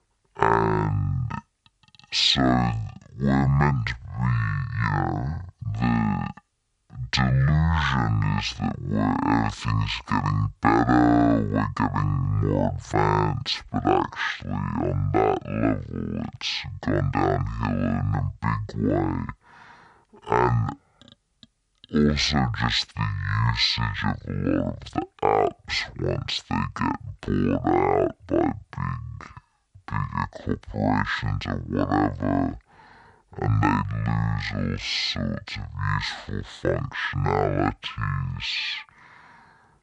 And so we're meant to be, you know, the delusion is that we're everything's getting better, we're getting more advanced, but actually on that level, it's gone downhill in a big way. And also just the usage of a lot of the apps once they get bought out by big. Bigger corporations or whatever, and they lose all sorts of useful functionalities.